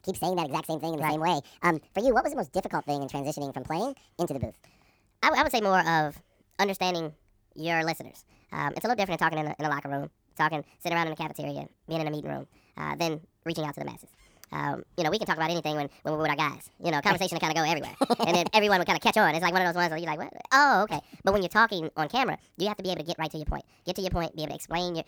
keep saying that exact same thing in the right. same way? Um, for you, what was the most difficult thing in transitioning from playing into the booth? I, w- I would say more of. Understanding your listeners. Um, it's a little different than talking in the a, in a locker room, talking, sitting around in the cafeteria, being in a meeting room, uh, then reaching out to the masses. Um, you know, we can talk about anything when, when we're with our guys. You know, conversation to right. kind of go everywhere. and then everyone would kind of catch on. It's like one of those ones where you're like, what? Oh, okay. But when you're talking on camera, you have to be able to get right to your point. Get to your point. Be able to explain your